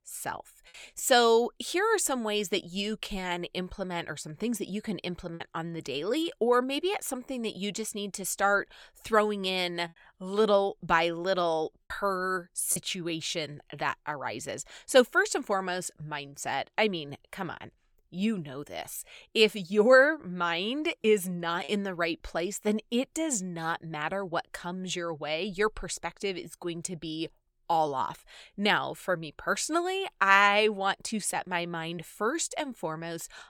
so here are some ways that you can implement or some things that you can implement on the daily or maybe it's something that you just need to start throwing in little by little per situation that arises so first and foremost mindset i mean come on you know this. If your mind is not in the right place, then it does not matter what comes your way. Your perspective is going to be all off now for me personally i want to set my mind first and foremost